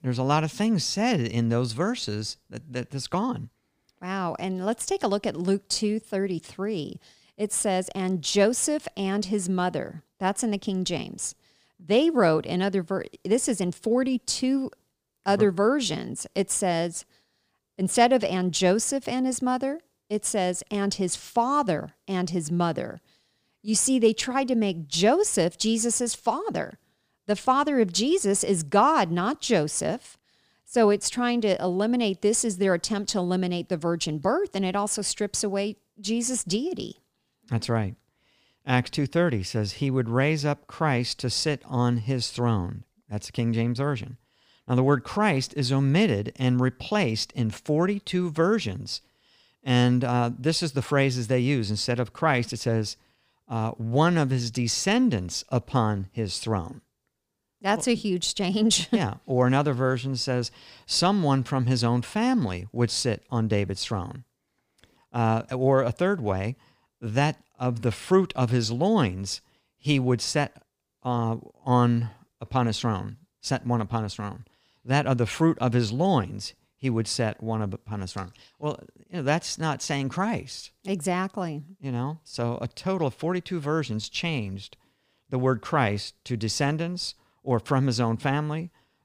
There's a lot of things said in those verses that, that, that's gone. Wow. And let's take a look at Luke 2.33. It says, And Joseph and his mother, that's in the King James. They wrote in other ver- this is in forty-two other For- versions, it says Instead of and Joseph and his mother, it says and his father and his mother. You see, they tried to make Joseph Jesus' father. The father of Jesus is God, not Joseph. So it's trying to eliminate, this is their attempt to eliminate the virgin birth, and it also strips away Jesus' deity. That's right. Acts 2.30 says he would raise up Christ to sit on his throne. That's the King James version. Now the word Christ is omitted and replaced in 42 versions, and uh, this is the phrases they use instead of Christ. It says uh, one of his descendants upon his throne. That's well, a huge change. Yeah. Or another version says someone from his own family would sit on David's throne. Uh, or a third way, that of the fruit of his loins, he would set uh, on upon his throne, set one upon his throne that of the fruit of his loins, he would set one upon his arm. Well, you know, that's not saying Christ. Exactly. You know, so a total of 42 versions changed the word Christ to descendants or from his own family